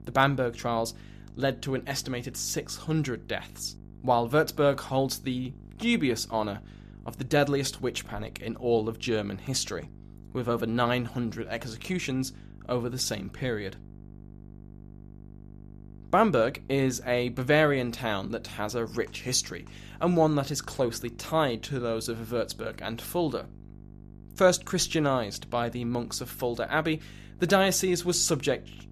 The Bamberg trials led to an estimated 600 deaths, while Wurzburg holds the dubious honour of the deadliest witch panic in all of German history. With over 900 executions over the same period. Bamberg is a Bavarian town that has a rich history, and one that is closely tied to those of Wurzburg and Fulda. First Christianized by the monks of Fulda Abbey, the diocese was subject